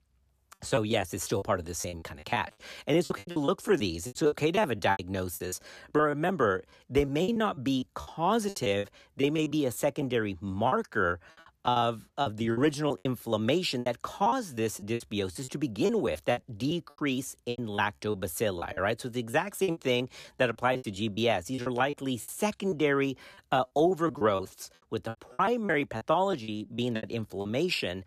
So yes, it's still part of the same kind of catch. And it's okay to look for these. It's okay to have a diagnosis, but remember, they may not be causative. they may be a secondary marker. Of, of the original inflammation that caused this dysbiosis to begin with that decrease in lactobacilli right so it's the exact same thing that applies to GBS these are likely secondary uh, overgrowths with the primary pathology being that inflammation